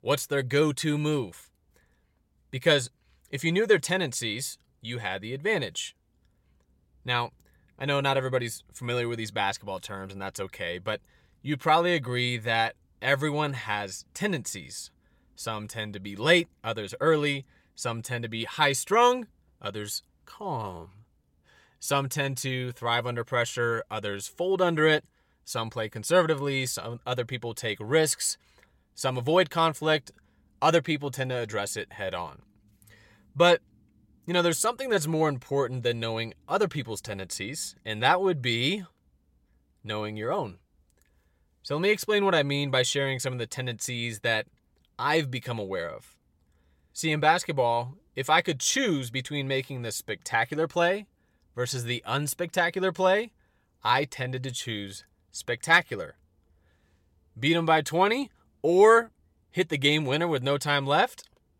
What's their go-to move? Because if you knew their tendencies, you had the advantage now i know not everybody's familiar with these basketball terms and that's okay but you probably agree that everyone has tendencies some tend to be late others early some tend to be high-strung others calm some tend to thrive under pressure others fold under it some play conservatively some other people take risks some avoid conflict other people tend to address it head-on but you know, there's something that's more important than knowing other people's tendencies, and that would be knowing your own. So let me explain what I mean by sharing some of the tendencies that I've become aware of. See, in basketball, if I could choose between making the spectacular play versus the unspectacular play, I tended to choose spectacular. Beat them by 20, or hit the game winner with no time left.